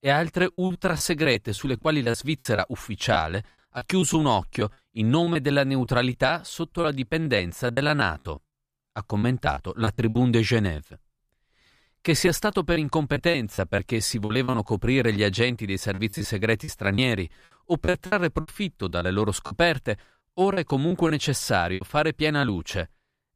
e altre ultra segrete, sulle quali la Svizzera ufficiale ha chiuso un occhio, in nome della neutralità sotto la dipendenza della Nato, ha commentato la tribune de Genève. Che sia stato per incompetenza, perché si volevano coprire gli agenti dei servizi segreti stranieri, o per trarre profitto dalle loro scoperte, ora è comunque necessario fare piena luce.